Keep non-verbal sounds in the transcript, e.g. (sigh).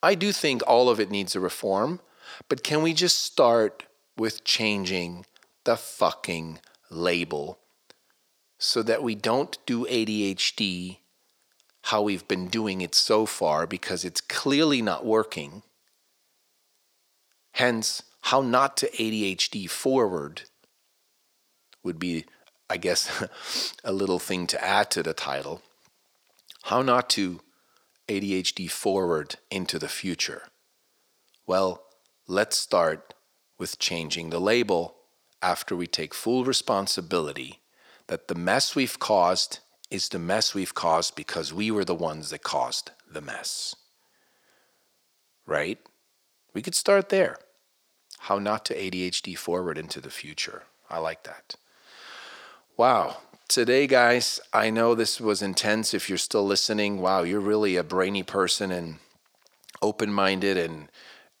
I do think all of it needs a reform, but can we just start with changing the fucking label so that we don't do ADHD how we've been doing it so far because it's clearly not working? Hence, how not to ADHD forward? Would be, I guess, (laughs) a little thing to add to the title. How not to ADHD forward into the future. Well, let's start with changing the label after we take full responsibility that the mess we've caused is the mess we've caused because we were the ones that caused the mess. Right? We could start there. How not to ADHD forward into the future. I like that wow today guys i know this was intense if you're still listening wow you're really a brainy person and open-minded and